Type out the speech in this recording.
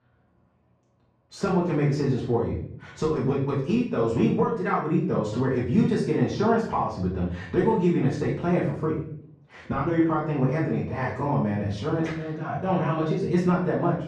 someone can make decisions for you. So with, with Ethos, we worked it out with Ethos, to where if you just get an insurance policy with them, they're gonna give you an estate plan for free. Now I know you're probably thinking, "With Anthony, Dad, going, man, insurance, man, God, I don't how much is it? It's not that much.